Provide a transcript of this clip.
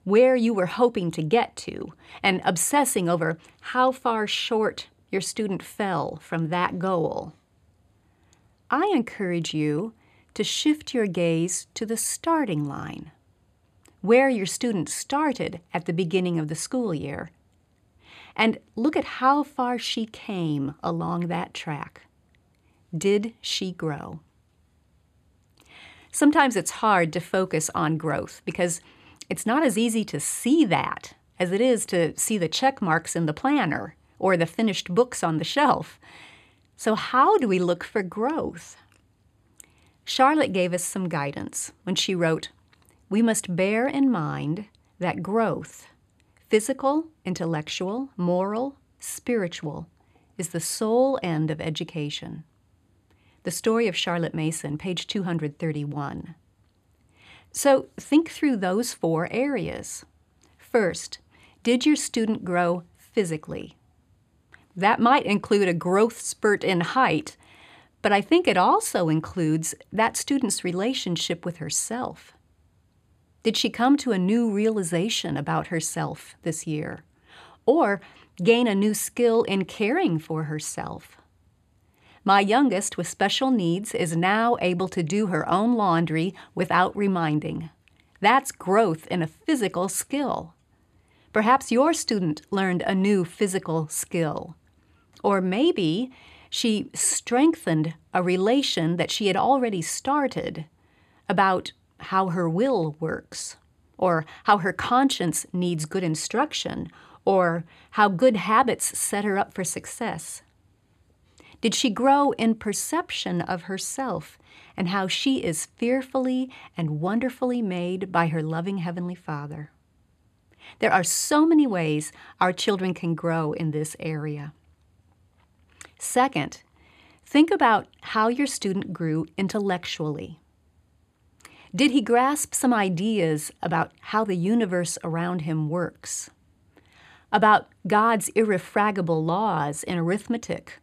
where you were hoping to get to, and obsessing over how far short your student fell from that goal, I encourage you to shift your gaze to the starting line, where your student started at the beginning of the school year, and look at how far she came along that track. Did she grow? Sometimes it's hard to focus on growth because it's not as easy to see that as it is to see the check marks in the planner or the finished books on the shelf. So, how do we look for growth? Charlotte gave us some guidance when she wrote We must bear in mind that growth, physical, intellectual, moral, spiritual, is the sole end of education. The Story of Charlotte Mason, page 231. So think through those four areas. First, did your student grow physically? That might include a growth spurt in height, but I think it also includes that student's relationship with herself. Did she come to a new realization about herself this year or gain a new skill in caring for herself? My youngest with special needs is now able to do her own laundry without reminding. That's growth in a physical skill. Perhaps your student learned a new physical skill. Or maybe she strengthened a relation that she had already started about how her will works, or how her conscience needs good instruction, or how good habits set her up for success. Did she grow in perception of herself and how she is fearfully and wonderfully made by her loving Heavenly Father? There are so many ways our children can grow in this area. Second, think about how your student grew intellectually. Did he grasp some ideas about how the universe around him works, about God's irrefragable laws in arithmetic?